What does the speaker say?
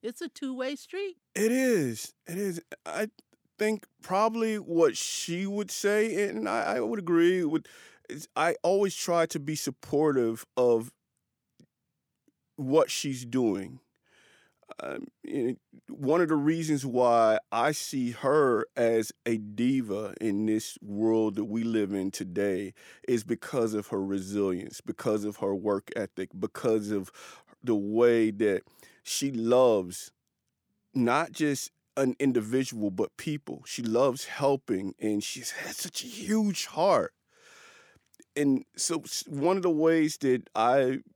It's a two-way street. It is. It is. I think probably what she would say, and I, I would agree with. I always try to be supportive of what she's doing. Um, one of the reasons why I see her as a diva in this world that we live in today is because of her resilience, because of her work ethic, because of the way that she loves not just an individual, but people. She loves helping and she's had such a huge heart. And so, one of the ways that I